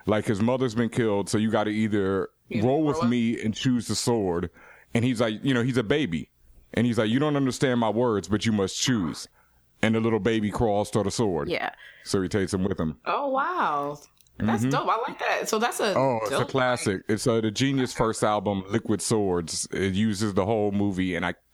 like his mother's been killed, so you got to either you know, roll with me and choose the sword. And he's like, you know, he's a baby. And he's like, You don't understand my words, but you must choose. Mm-hmm. And the little baby crawls to the sword. Yeah. So he takes him with him. Oh wow. That's mm-hmm. dope. I like that. So that's a Oh, dope it's a classic. Thing. It's uh, the genius oh, first album, Liquid Swords. It uses the whole movie and I